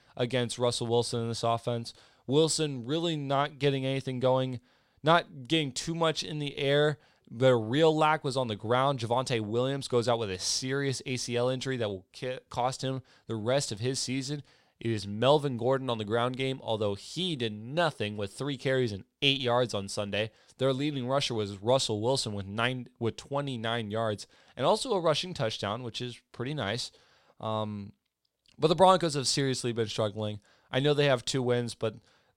against Russell Wilson in this offense. Wilson really not getting anything going, not getting too much in the air. The real lack was on the ground. Javante Williams goes out with a serious ACL injury that will k- cost him the rest of his season. It is Melvin Gordon on the ground game, although he did nothing with three carries and eight yards on Sunday. Their leading rusher was Russell Wilson with nine with twenty nine yards and also a rushing touchdown, which is pretty nice. Um, but the Broncos have seriously been struggling. I know they have two wins, but.